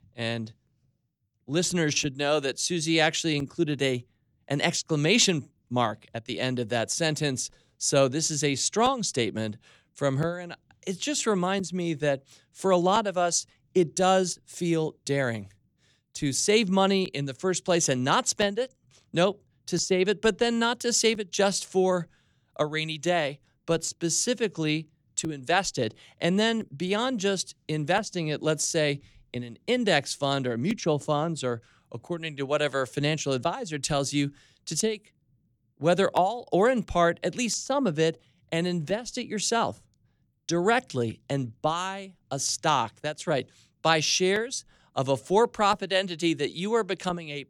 and listeners should know that Susie actually included a an exclamation point Mark at the end of that sentence. So, this is a strong statement from her. And it just reminds me that for a lot of us, it does feel daring to save money in the first place and not spend it. Nope, to save it, but then not to save it just for a rainy day, but specifically to invest it. And then beyond just investing it, let's say in an index fund or mutual funds, or according to whatever financial advisor tells you, to take. Whether all or in part, at least some of it, and invest it yourself directly and buy a stock. That's right, buy shares of a for profit entity that you are becoming a